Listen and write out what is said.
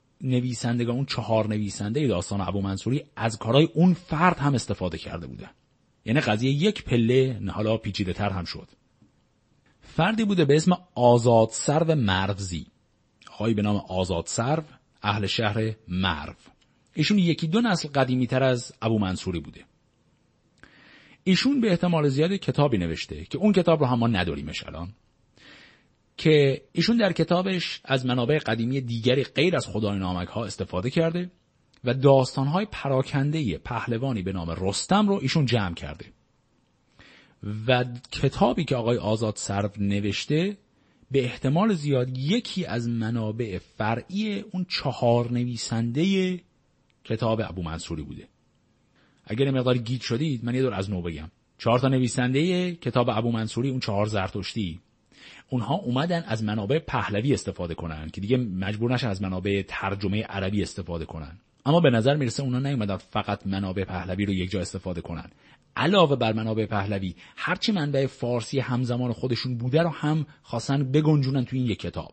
نویسندگان اون چهار نویسنده داستان ابو منصوری از کارهای اون فرد هم استفاده کرده بوده یعنی قضیه یک پله حالا پیچیده تر هم شد فردی بوده به اسم آزاد سر و مرضی. آقایی به نام آزاد سرو اهل شهر مرو ایشون یکی دو نسل قدیمی تر از ابو منصوری بوده ایشون به احتمال زیاد کتابی نوشته که اون کتاب رو هم ما نداریمش الان که ایشون در کتابش از منابع قدیمی دیگری غیر از خدای نامک ها استفاده کرده و داستان های پراکنده پهلوانی به نام رستم رو ایشون جمع کرده و کتابی که آقای آزاد سرو نوشته به احتمال زیاد یکی از منابع فرعی اون چهار نویسنده کتاب ابو منصوری بوده اگر مقدار گیت شدید من یه دور از نو بگم چهار تا نویسنده کتاب ابو منصوری اون چهار زرتشتی اونها اومدن از منابع پهلوی استفاده کنن که دیگه مجبور نشن از منابع ترجمه عربی استفاده کنن اما به نظر میرسه اونها نیومدن فقط منابع پهلوی رو یک جا استفاده کنن علاوه بر منابع پهلوی هرچی منبع فارسی همزمان خودشون بوده رو هم خواستن بگنجونن تو این یک